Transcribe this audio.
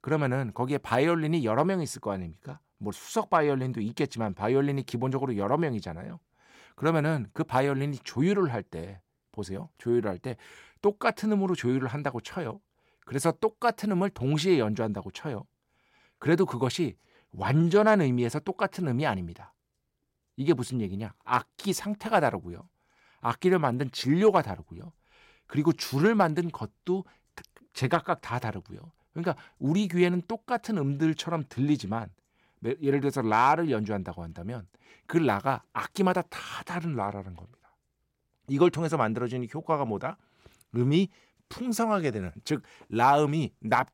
그러면은 거기에 바이올린이 여러 명 있을 거 아닙니까 뭐 수석 바이올린도 있겠지만 바이올린이 기본적으로 여러 명이잖아요. 그러면은 그 바이올린이 조율을 할 때, 보세요. 조율을 할때 똑같은 음으로 조율을 한다고 쳐요. 그래서 똑같은 음을 동시에 연주한다고 쳐요. 그래도 그것이 완전한 의미에서 똑같은 음이 아닙니다. 이게 무슨 얘기냐? 악기 상태가 다르고요. 악기를 만든 진료가 다르고요. 그리고 줄을 만든 것도 제각각 다 다르고요. 그러니까 우리 귀에는 똑같은 음들처럼 들리지만, 예를 들어서, 라를 연주한다고 한다면, 그 라가 악기마다 다 다른 라라는 겁니다. 이걸 통해서 만들어진 효과가 뭐다? 음이 풍성하게 되는, 즉, 라 음이